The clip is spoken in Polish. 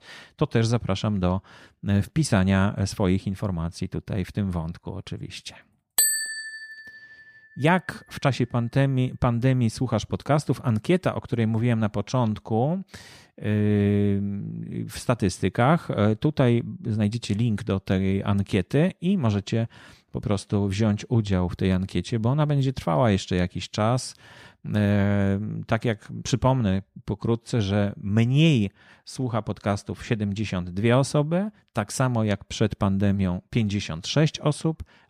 to też zapraszam do wpisania swoich informacji tutaj w tym wątku, oczywiście. Jak w czasie pandemii, pandemii słuchasz podcastów? Ankieta, o której mówiłem na początku, w statystykach, tutaj znajdziecie link do tej ankiety, i możecie po prostu wziąć udział w tej ankiecie, bo ona będzie trwała jeszcze jakiś czas. Tak, jak przypomnę pokrótce, że mniej słucha podcastów 72 osoby, tak samo jak przed pandemią 56 osób,